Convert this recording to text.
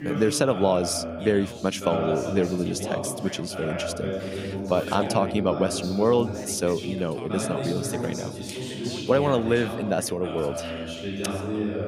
their set of laws very much follow their religious texts, which is very interesting. But I'm talking about Western world, so no, it is not realistic right now. What I want to live in that sort of world.